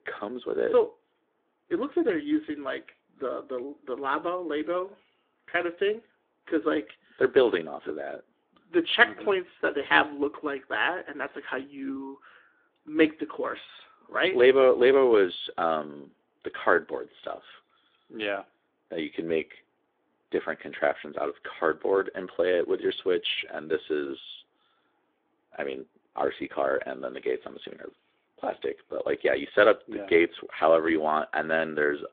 comes with it so it looks like they're using like the the, the labo labo kind of thing because like they're building off th- of that, the checkpoints mm-hmm. that they have look like that, and that's like how you make the course, right? Labo Labo was um, the cardboard stuff, yeah. That you can make different contraptions out of cardboard and play it with your Switch. And this is, I mean, RC car, and then the gates. I'm assuming are plastic, but like, yeah, you set up the yeah. gates however you want, and then there's.